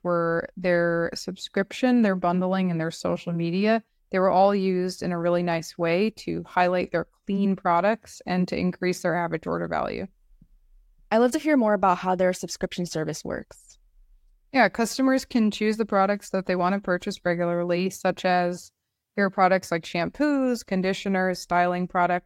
were their subscription, their bundling, and their social media. They were all used in a really nice way to highlight their clean products and to increase their average order value. I'd love to hear more about how their subscription service works. Yeah, customers can choose the products that they want to purchase regularly, such as hair products like shampoos, conditioners, styling